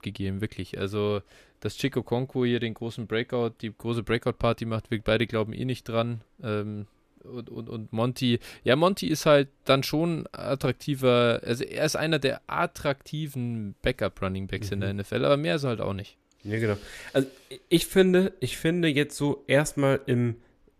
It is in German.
wirklich? Also, dass Chico Konko hier den großen Breakout, die große Breakout-Party macht, wir beide glauben eh nicht dran. Ähm, und, und, und Monty, ja, Monty ist halt dann schon attraktiver, also er ist einer der attraktiven Backup-Running-Backs mhm. in der NFL, aber mehr ist er halt auch nicht. Ja, genau. Also ich finde, ich finde jetzt so erstmal im